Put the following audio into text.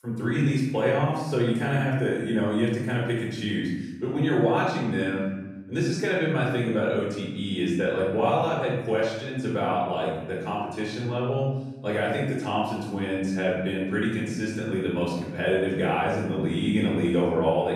3 in these playoffs, so you kind of have to, you know, you have to kind of pick and choose. But when you're watching them, and this has kind of been my thing about OTE is that like while I've had questions about like the competition level, like I think the Thompson Twins have been pretty consistently the most competitive guys in the league in a league overall that